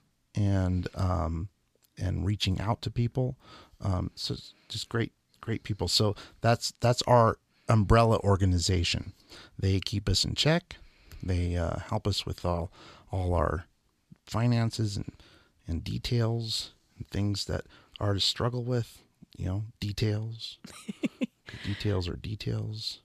and um and reaching out to people um so it's just great great people so that's that's our umbrella organization they keep us in check they uh help us with all all our finances and and details and things that artists struggle with you know details details are details